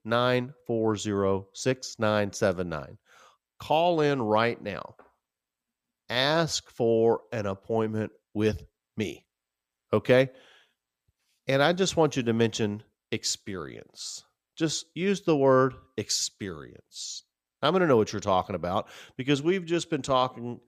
Call in right now. Ask for an appointment with me. Okay. And I just want you to mention experience. Just use the word experience. I'm going to know what you're talking about because we've just been talking